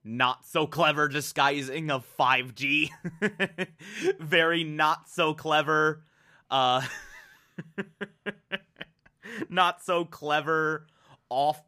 Not so clever disguising of 5G. Very not so clever. Uh not so clever off